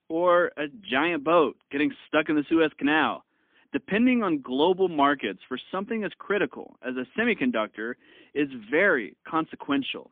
or a giant boat getting stuck in the Suez Canal depending on global markets for something as critical as a semiconductor is very consequential